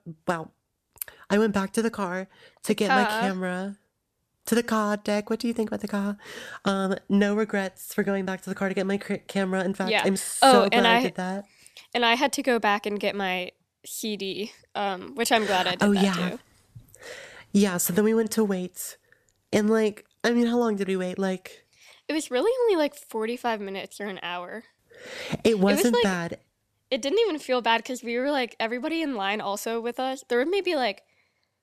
well. I went back to the car to the get car. my camera to the car deck. What do you think about the car? Um, no regrets for going back to the car to get my c- camera. In fact, yeah. I'm so oh, glad and I, I did that. And I had to go back and get my CD, um, which I'm glad I did. Oh yeah, that too. yeah. So then we went to wait, and like, I mean, how long did we wait? Like, it was really only like 45 minutes or an hour. It wasn't it was like, bad. It didn't even feel bad because we were like everybody in line, also with us. There were maybe like,